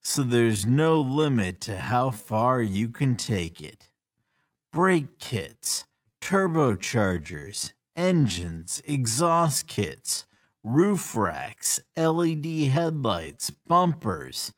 So there's no limit to how far you can take it. Brake kits, turbochargers, engines, exhaust kits, roof racks, LED headlights, bumpers,